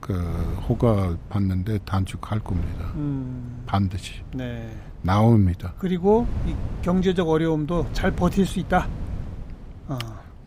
음. 호가 받는데 단축할 겁니다. 음. 반드시 네. 나옵니다 그리고 이 경제적 어려움도 잘 버틸 수 있다?